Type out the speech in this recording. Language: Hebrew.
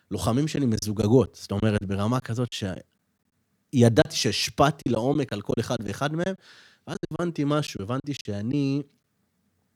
לוחמים שלי מזוגגות, זאת אומרת, ברמה כזאת שידעתי שהשפעתי לעומק על כל אחד ואחד מהם, ואז הבנתי משהו, הבנתי שאני,